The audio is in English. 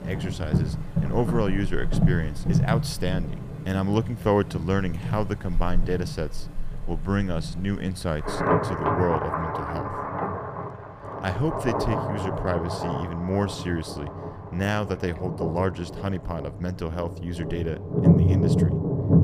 exercises and overall user experience is outstanding, and I'm looking forward to learning how the combined datasets will bring us new insights into the world of mental health. I hope they take user privacy even more seriously now that they hold the largest honeypot of mental health user data in the industry.